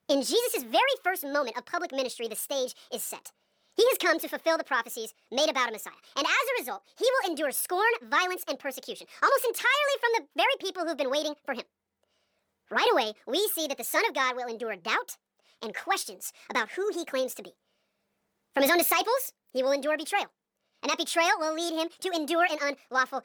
In Jesus' very first moment of public ministry, the stage is set. He has come to fulfill the prophecies made about a Messiah. And as a result, he will endure scorn, violence, and persecution, almost entirely from the very people who've been waiting for him. Right away, we see that the Son of God will endure doubt and questions about who he claims to be. From his own disciples, he will endure betrayal. And that betrayal will lead him to endure an unlawful